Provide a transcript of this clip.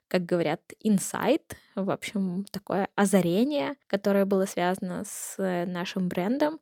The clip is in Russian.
как говорят, инсайт, в общем, такое озарение, которое было связано с нашим брендом,